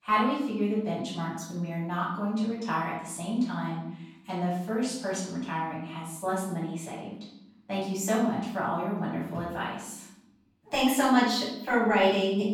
How do we figure the benchmarks when we are not going to retire at the same time and the first person retiring has less money saved? Thank you so much for all your wonderful advice. Thanks so much for writing,